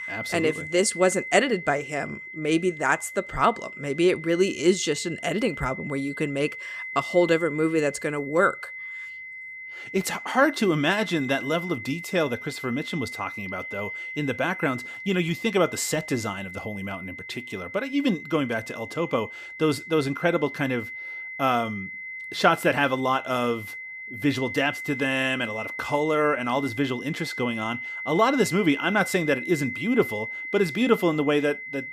and if this wasn't edited by him, maybe that's the problem. Maybe it really is just an editing problem where you can make a whole different movie that's going to work. It's hard to imagine that level of detail that Christopher mitchum was talking about, though. In the backgrounds, you know, you think about the set design of the Holy Mountain in particular, but even going back to El Topo, those those incredible kind of um, shots that have a lot of visual depth to them and a lot of color and all this visual interest going on a lot of this movie i'm not saying that it isn't beautiful but it's beautiful in the way that